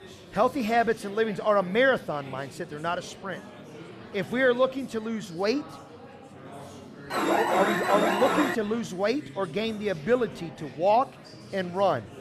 Healthy habits and livings are a marathon mindset, they're not a sprint. If we are looking to lose weight, or are we, are we looking to lose weight or gain the ability to walk and run?